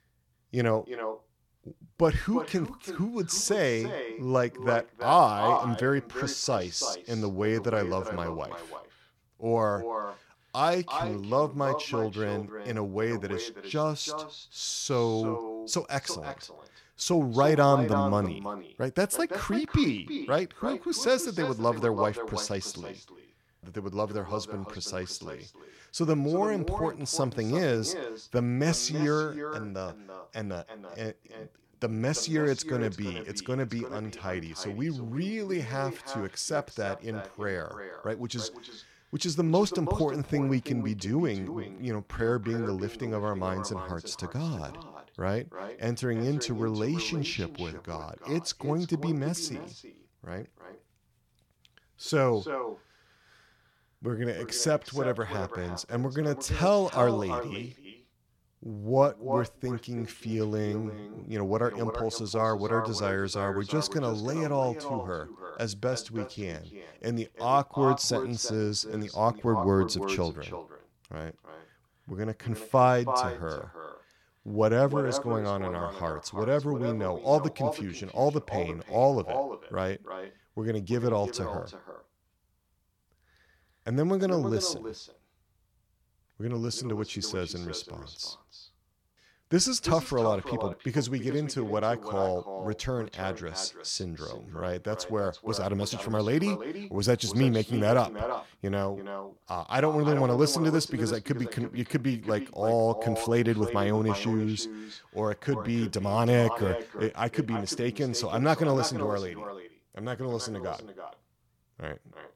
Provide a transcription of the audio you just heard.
you know, but who, can, who would say like that i am very precise in the way that i love my wife? or i can love my children in a way that is just so, so excellent? so right on the money right that's like creepy right who, who says that they would love their wife precisely that they would love their husband precisely so the more important something is the messier and the, and the, and the messier it's going to be it's going to be untidy so we really have to accept that in prayer right which is which is the most important thing we can be doing you know prayer being the lifting of our minds and hearts to god Right? Entering into relationship with God. It's going to be messy, right? So, we're going to accept whatever happens and we're going to tell Our Lady what we're thinking, feeling, you know, what our impulses are, what our desires are. We're just going to lay it all to her as best we can in the awkward sentences and the awkward words of children, right? We're going to confide to her. Whatever is going on in our hearts, whatever we know, all the confusion, all the pain, all of it, right? We're going to give it all to her. And then we're going to listen. We're going to listen to what she says in response. This is tough for a lot of people because we get into what I call return address syndrome, right? That's where, was that a message from our lady? Or was that just me making that up? You know? Uh, I don't really want to listen to this because it could be, con- it could be like all conflated with my own issues, or it could be demonic, or it, I could be mistaken. So I'm not going to listen to Our Lady. I'm not going to listen to God. All right?